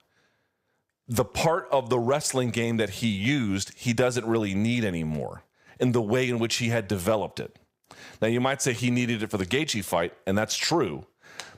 The part of the wrestling game that he used, he doesn't really need anymore in the way in which he had developed it. Now you might say he needed it for the Gagey fight, and that's true,